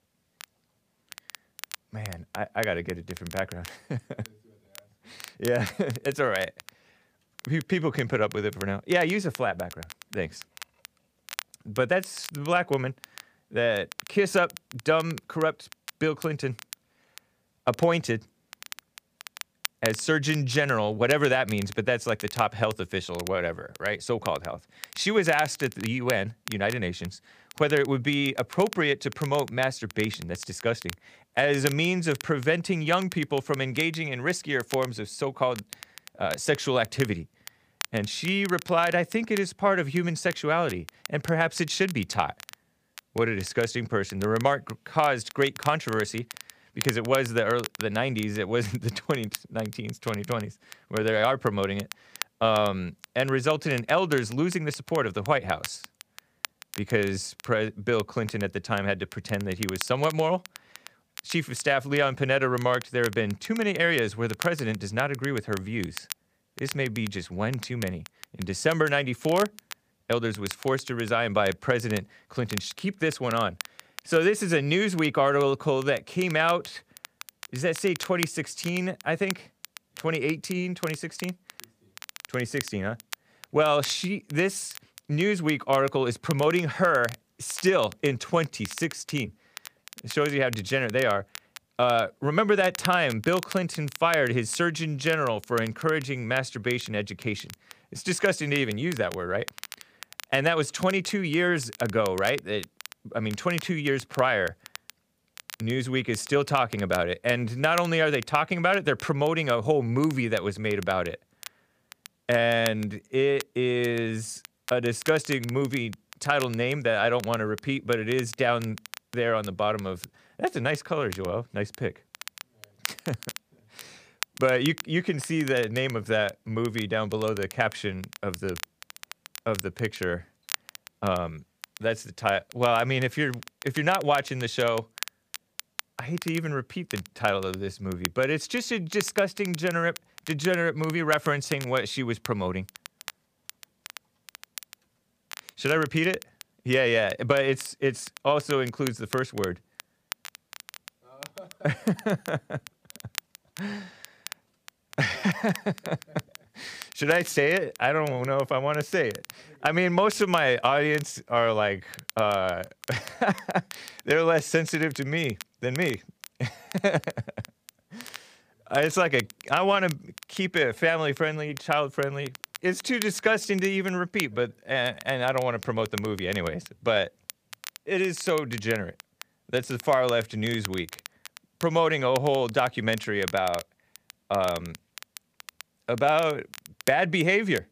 Man, I, I gotta get a different background. yeah, it's alright. People can put up with it for now. Yeah, use a flat background. Thanks. But that's the black woman. That kiss up dumb, corrupt Bill Clinton appointed as surgeon general, whatever that means, but that's like the top health official or whatever, right? So called health. She was asked at the UN, United Nations, whether it would be appropriate to promote masturbation, that's disgusting, as a means of preventing young people from engaging in riskier forms of so called uh, sexual activity. And she replied, I think it is part of human sexuality, and perhaps it should be taught. What a disgusting person! The remark caused great controversy because it was the early the 90s. It wasn't the 2019s, 2020s, where they are promoting it, um, and resulted in elders losing the support of the White House because Pre- Bill Clinton at the time had to pretend that he was somewhat moral. Chief of Staff Leon Panetta remarked, "There have been too many areas where the president does not agree with her views. This may be just one too many." In December '94. Elders was forced to resign by President Clinton. Keep this one on. So, this is a Newsweek article that came out. Does that say 2016, I think? 2018, 2016? 2016, huh? Well, she, this Newsweek article is promoting her still in 2016. It shows you how degenerate they are. Uh, remember that time Bill Clinton fired his Surgeon General for encouraging masturbation education? It's disgusting to even use that word, right? and that was 22 years ago right it, i mean 22 years prior newsweek is still talking about it and not only are they talking about it they're promoting a whole movie that was made about it and it is a disgusting movie title name that i don't want to repeat but it is down there on the bottom of that's a nice color joel nice pick but you, you can see the name of that movie down below the caption of the of the picture um, that's the title well I mean if you're if you're not watching the show I hate to even repeat the title of this movie but it's just a disgusting degenerate, degenerate movie referencing what she was promoting Should I repeat it? Yeah yeah but it's it's also includes the first word uh- should i say it? i don't know if i want to say it. i mean, most of my audience are like, uh, they're less sensitive to me than me. it's like a, i want to keep it family-friendly, child-friendly. it's too disgusting to even repeat, but, and, and i don't want to promote the movie anyways, but it is so degenerate. that's the far-left newsweek promoting a whole documentary about, um, about, bad behavior